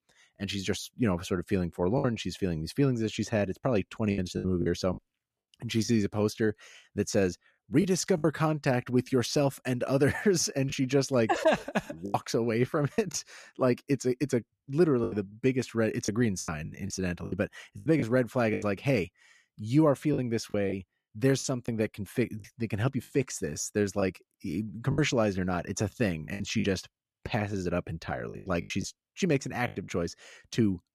and she's just you know sort of feeling forlorn she's feeling these feelings that she's had it's probably 20 minutes to the movie or so and she sees a poster that says Rediscover contact with yourself and others. And she just like walks away from it. Like it's a, it's a literally the biggest red, it's a green sign, incidentally, but it's the biggest red flag is like, hey, you are feeling this way. There's something that can fix, that can help you fix this. There's like commercialized or not, it's a thing. And she just passes it up entirely. Like she's, she makes an active choice to